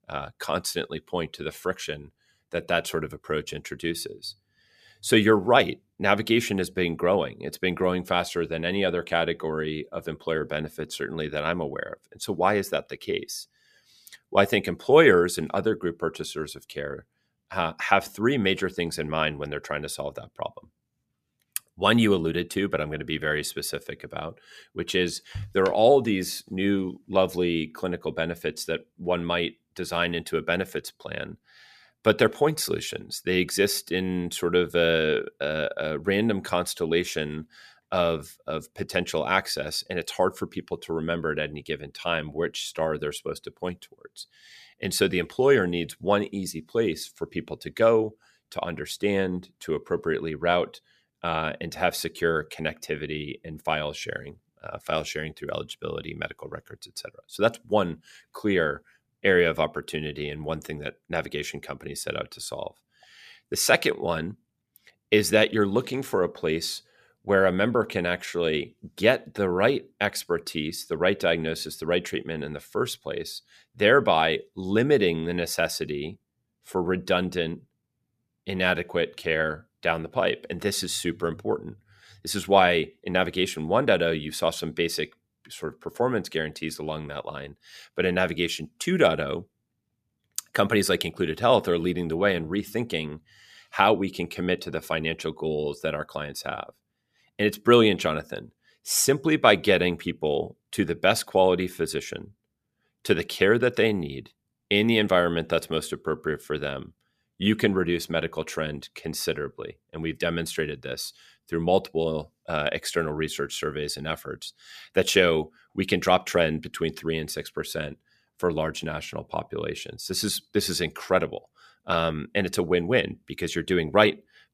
uh, constantly point to the friction that that sort of approach introduces. So, you're right. Navigation has been growing. It's been growing faster than any other category of employer benefits, certainly that I'm aware of. And so, why is that the case? Well, I think employers and other group purchasers of care uh, have three major things in mind when they're trying to solve that problem. One you alluded to, but I'm going to be very specific about, which is there are all these new, lovely clinical benefits that one might design into a benefits plan. But they're point solutions. They exist in sort of a, a, a random constellation of, of potential access, and it's hard for people to remember at any given time which star they're supposed to point towards. And so the employer needs one easy place for people to go, to understand, to appropriately route, uh, and to have secure connectivity and file sharing, uh, file sharing through eligibility, medical records, et cetera. So that's one clear. Area of opportunity, and one thing that navigation companies set out to solve. The second one is that you're looking for a place where a member can actually get the right expertise, the right diagnosis, the right treatment in the first place, thereby limiting the necessity for redundant, inadequate care down the pipe. And this is super important. This is why in navigation 1.0, you saw some basic. Sort of performance guarantees along that line. But in Navigation 2.0, companies like Included Health are leading the way and rethinking how we can commit to the financial goals that our clients have. And it's brilliant, Jonathan. Simply by getting people to the best quality physician, to the care that they need in the environment that's most appropriate for them, you can reduce medical trend considerably. And we've demonstrated this. Through multiple uh, external research surveys and efforts, that show we can drop trend between three and six percent for large national populations. This is this is incredible, um, and it's a win-win because you're doing right